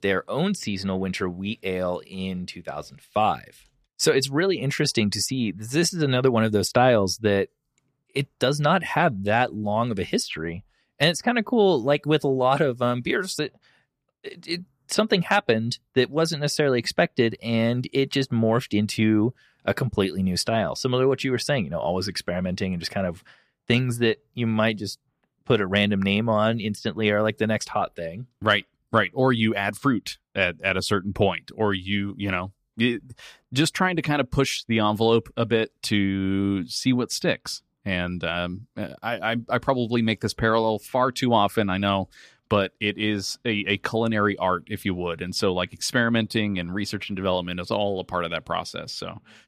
their own seasonal winter wheat ale in 2005. So it's really interesting to see this is another one of those styles that it does not have that long of a history. And it's kind of cool, like with a lot of um, beers, that something happened that wasn't necessarily expected and it just morphed into. A completely new style, similar to what you were saying. You know, always experimenting and just kind of things that you might just put a random name on instantly are like the next hot thing. Right. Right. Or you add fruit at, at a certain point, or you you know it, just trying to kind of push the envelope a bit to see what sticks. And um, I, I I probably make this parallel far too often, I know, but it is a, a culinary art, if you would. And so, like experimenting and research and development is all a part of that process. So.